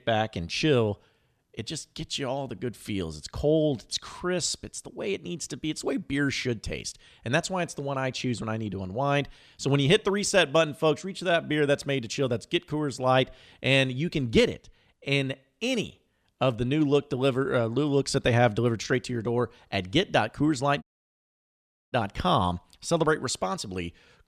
back and chill, it just gets you all the good feels. It's cold, it's crisp, it's the way it needs to be. It's the way beer should taste, and that's why it's the one I choose when I need to unwind. So when you hit the reset button, folks, reach for that beer that's made to chill. That's Get Coors Light, and you can get it in any of the new look deliver, uh, new looks that they have delivered straight to your door at get.coorslight.com. Celebrate responsibly.